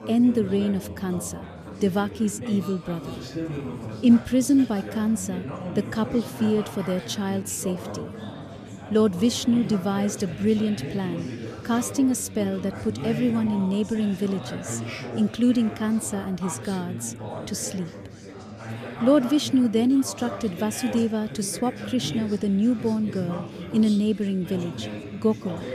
end the reign of Kansa, Devaki's evil brother. Imprisoned by Kansa, the couple feared for their child's safety. Lord Vishnu devised a brilliant plan, casting a spell that put everyone in neighboring villages, including Kansa and his guards, to sleep. Lord Vishnu then instructed Vasudeva to swap Krishna with a newborn girl in a neighboring village, Gokula,